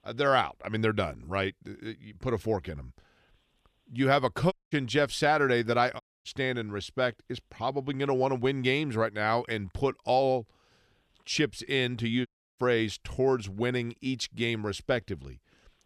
they're out I mean they're done right you put a fork in them. You have a coach in Jeff Saturday that I understand and respect is probably going to want to win games right now and put all chips in, to use phrase, towards winning each game respectively.